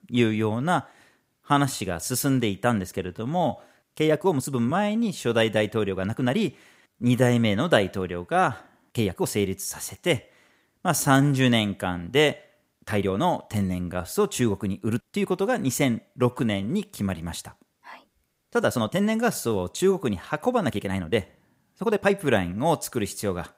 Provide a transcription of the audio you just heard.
いうような話が進んでいたんですけれども契約を結ぶ前に初代大統領が亡くなり2代目の大統領が契約を成立させて、まあ、30年間で大量の天然ガスを中国に売るっていうことが2006年に決まりました、はい、ただその天然ガスを中国に運ばなきゃいけないのでそこでパイイプラインを作る必要が